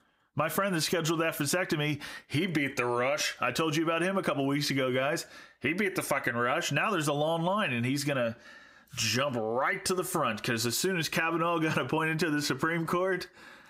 My friend that scheduled that vasectomy, he beat the rush. I told you about him a couple weeks ago, guys. He beat the fucking rush. Now there's a long line and he's going to jump right to the front because as soon as Kavanaugh got appointed to the Supreme Court,